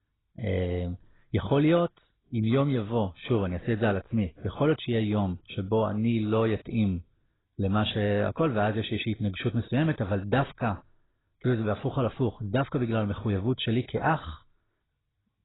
יכול להיות, אם יום יבוא, שוב, אני אעשה את זה על עצמי, יכול להיות שיהיה יום שבו אני לא יתאים למה שהכל, ואז יש איזושהי התנגשות מסוימת, אבל דווקא, כאילו זה בהפוך על הפוך, דווקא בגלל המחויבות שלי כאח,